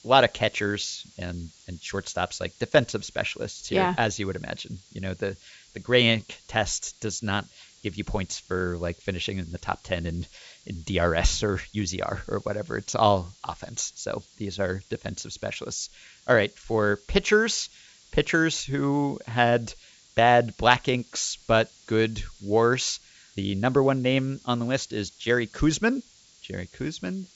a lot of catchers and, and shortstops, like defensive specialists, here, yeah. as you would imagine. You know, the, the gray ink test does not give you points for like finishing in the top 10 in, in DRS or UZR or whatever. It's all offense. So, these are defensive specialists. All right. For pitchers, pitchers who had bad black inks, but good wars, the number one name on the list is Jerry Kuzman jerry kuzman